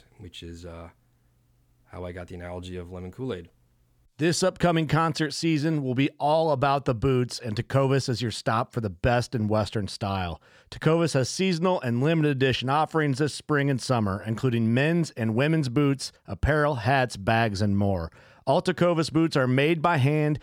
which is uh, how I got the analogy of lemon Kool Aid. This upcoming concert season will be all about the boots, and Takovis is your stop for the best in Western style. Takovis has seasonal and limited edition offerings this spring and summer, including men's and women's boots, apparel, hats, bags, and more. All Takovis boots are made by hand